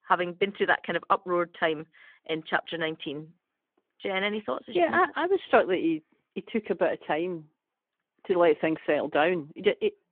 having been through that kind of uproar time in chapter nineteen? Jen, any thoughts? Yeah, you I, I was struck that he he took a bit of time. To let things settle down,